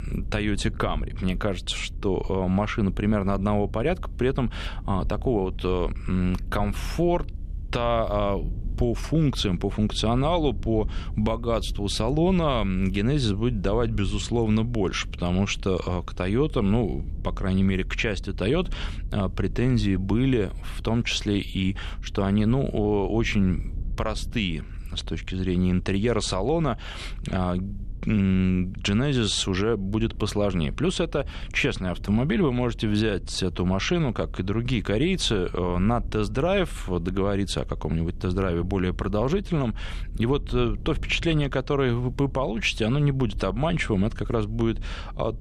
Toyota Camry. Мне кажется, что uh, машина примерно одного порядка, при этом такого вот комфорта по функциям, по функционалу, по богатству салона Генезис будет давать безусловно больше, потому что к Тойотам, ну по крайней мере к части Тойот, претензии были, в том числе и что они, ну очень простые с точки зрения интерьера салона. Genesis уже будет посложнее. Плюс это честный автомобиль. Вы можете взять эту машину, как и другие корейцы, на тест-драйв, договориться о каком-нибудь тест-драйве более продолжительном. И вот то впечатление, которое вы получите, оно не будет обманчивым. Это как раз будет